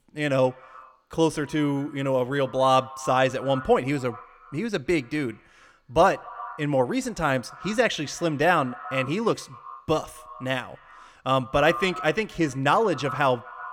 you know closer to you know a real blob size at one point he was a he was a big dude but in more recent times he's actually slimmed down and he looks buff now um but i think i think his knowledge of how